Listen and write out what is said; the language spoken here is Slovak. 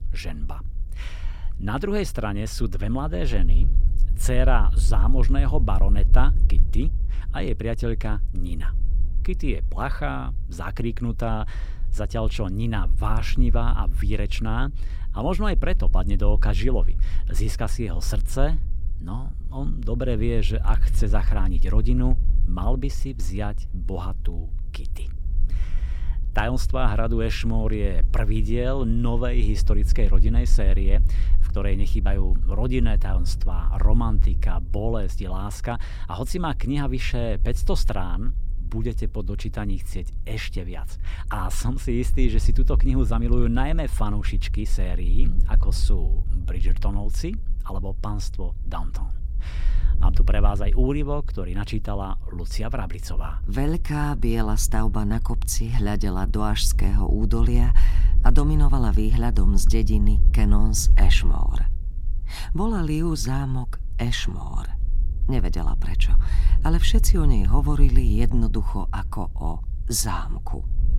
ženba. Na druhej strane sú dve mladé ženy, Cera zámožného baroneta Kitty a jej priateľka Nina. Kitty je plachá, zakríknutá, zatiaľ čo Nina vášnivá a výrečná a možno aj preto padne do oka Žilovi. Získa si jeho srdce, no on dobre vie, že ak chce zachrániť rodinu, mal by si vziať bohatú Kitty. Tajomstvá hradu Ešmór je prvý diel novej historickej rodinej série, v ktorej nechybajú rodinné tajomstvá, romantika, bolesť, láska. A hoci má kniha vyše 500 strán, budete po dočítaní chcieť ešte viac. A som si istý, že si túto knihu zamilujú najmä fanúšičky sérií, ako sú Bridgertonovci alebo Pánstvo Downton. Mám tu pre vás aj úrivo, ktorý načítala Lucia Vrablicová. Veľká biela stavba na kopci hľadela do Ažského údolia a dominovala výhľadom z dediny Kenons Ešmór. Volali ju zámok Ešmór. Nevedela prečo, ale všetci o nej hovorili jednoducho ako o zámku.